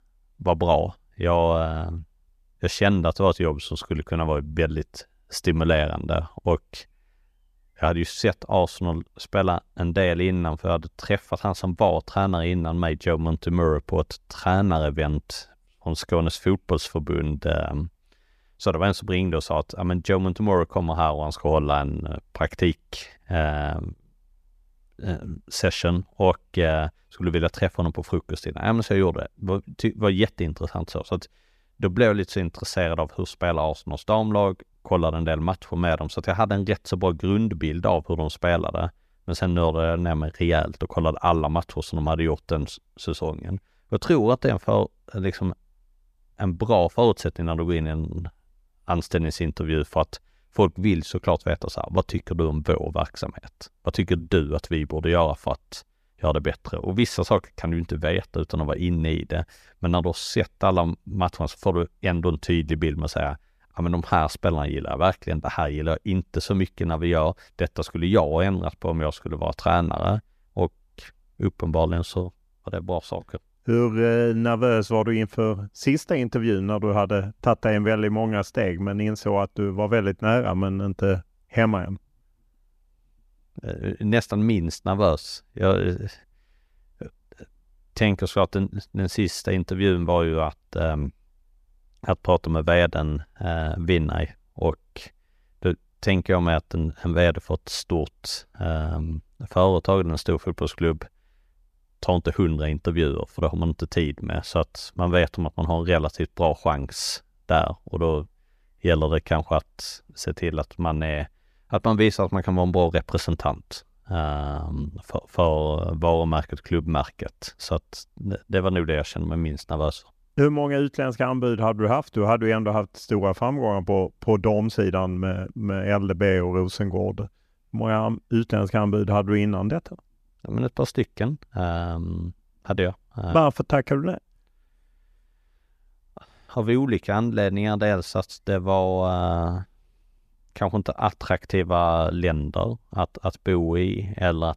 var bra. Jag, jag kände att det var ett jobb som skulle kunna vara väldigt stimulerande och jag hade ju sett Arsenal spela en del innan, för jag hade träffat han som var tränare innan mig, Joe Montemurro, på ett tränarevent från Skånes Fotbollsförbund. Så det var en som ringde och sa att, ja men Joe kommer här och han ska hålla en praktik session och skulle vilja träffa honom på frukost innan. så jag gjorde det, det var jätteintressant så. så att då blev jag lite så intresserad av hur spelar Arsenals damlag, kollade en del matcher med dem, så att jag hade en rätt så bra grundbild av hur de spelade. Men sen nördade jag ner mig rejält och kollade alla matcher som de hade gjort den säsongen. Jag tror att det är en för, liksom, en bra förutsättning när du går in i en anställningsintervju för att folk vill såklart veta så här, vad tycker du om vår verksamhet? Vad tycker du att vi borde göra för att gör det bättre. Och vissa saker kan du inte veta utan att vara inne i det. Men när du har sett alla matcherna så får du ändå en tydlig bild med att säga, ja, men de här spelarna gillar jag verkligen det här gillar jag inte så mycket när vi gör. Detta skulle jag ha ändrat på om jag skulle vara tränare. Och uppenbarligen så var det bra saker. Hur nervös var du inför sista intervjun när du hade tagit dig en väldigt många steg men insåg att du var väldigt nära men inte hemma än? nästan minst nervös. Jag, jag, jag, jag tänker så att den, den sista intervjun var ju att, äm, att prata med vdn äh, Vinnai och då tänker jag mig att en, en vd för ett stort ähm, företag eller en stor fotbollsklubb tar inte hundra intervjuer, för det har man inte tid med. Så att man vet om att man har en relativt bra chans där och då gäller det kanske att se till att man är att man visar att man kan vara en bra representant äh, för, för varumärket, klubbmärket. Så att det, det var nog det jag kände mig minst nervös för. Hur många utländska anbud hade du haft? Du hade ju ändå haft stora framgångar på, på dom sidan med, med LdB och Rosengård. Hur många utländska anbud hade du innan detta? Ja, men ett par stycken äh, hade jag. Varför tackade du Har Av olika anledningar. Dels att det var äh, kanske inte attraktiva länder att, att bo i, eller